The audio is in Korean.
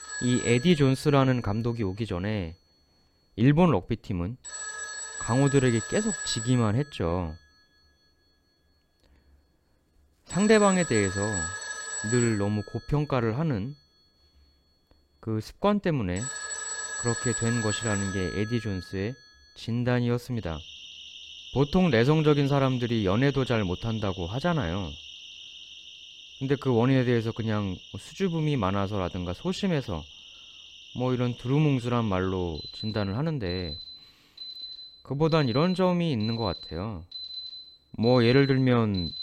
이 에디 존스라는 감독이 오기 전에 일본 럭비팀은 강호들에게 계속 지기만 했죠. 상대방에 대해서 늘 너무 고평가를 하는 그 습관 때문에 그렇게 된 것이라는 게 에디 존스의 진단이었습니다. 보통 내성적인 사람들이 연애도 잘 못한다고 하잖아요. 근데 그 원인에 대해서 그냥 수줍음이 많아서라든가 소심해서 뭐 이런 두루뭉술한 말로 진단을 하는데. 그보단 이런 점이 있는 것 같아요. 뭐, 예를 들면,